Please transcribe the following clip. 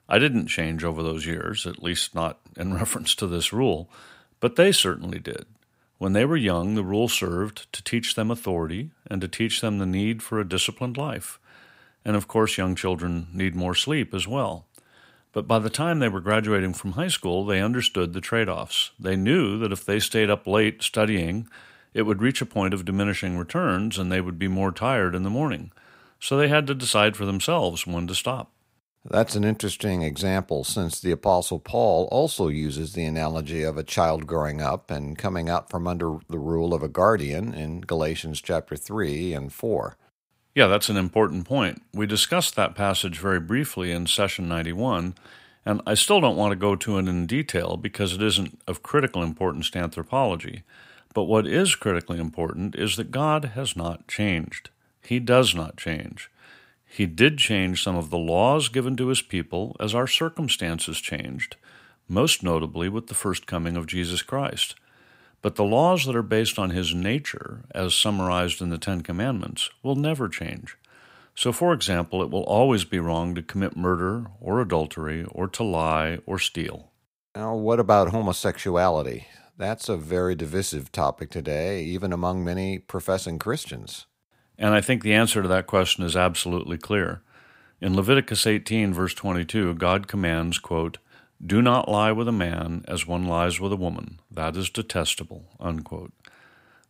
I didn't change over those years, at least not in reference to this rule, but they certainly did. When they were young, the rule served to teach them authority and to teach them the need for a disciplined life. And, of course, young children need more sleep as well. But by the time they were graduating from high school, they understood the trade offs. They knew that if they stayed up late studying, it would reach a point of diminishing returns and they would be more tired in the morning. So they had to decide for themselves when to stop. That's an interesting example since the Apostle Paul also uses the analogy of a child growing up and coming out from under the rule of a guardian in Galatians chapter 3 and 4. Yeah, that's an important point. We discussed that passage very briefly in session 91, and I still don't want to go to it in detail because it isn't of critical importance to anthropology. But what is critically important is that God has not changed, He does not change. He did change some of the laws given to his people as our circumstances changed, most notably with the first coming of Jesus Christ. But the laws that are based on his nature, as summarized in the Ten Commandments, will never change. So, for example, it will always be wrong to commit murder or adultery or to lie or steal. Now, what about homosexuality? That's a very divisive topic today, even among many professing Christians. And I think the answer to that question is absolutely clear. In Leviticus 18, verse 22, God commands, quote, Do not lie with a man as one lies with a woman. That is detestable. Unquote.